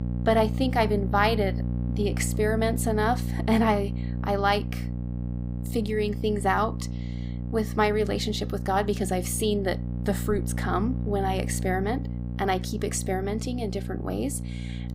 but I think I've invited the experiments enough and i i like figuring things out with my relationship with god because i've seen that the fruits come when i experiment and i keep experimenting in different ways